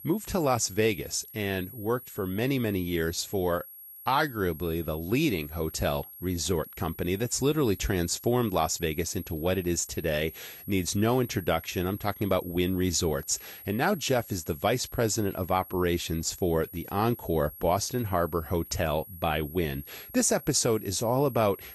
moved to Las Vegas, and worked for many, many years for. Arguably the leading hotel resort company that's literally transformed Las Vegas into what it is today needs no introduction. I'm talking about win resorts. And now Jeff is the vice president of operations for the Encore Boston Harbor Hotel by Wynn. This episode is all about